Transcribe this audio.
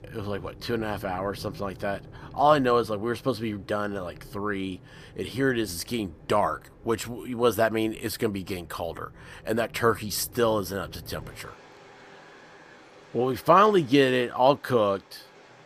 it was like what two and a half hours something like that all I know is like we were supposed to be done at like three and here it is it's getting dark which what does that mean it's gonna be getting colder and that turkey still isn't up to temperature well we finally get it all cooked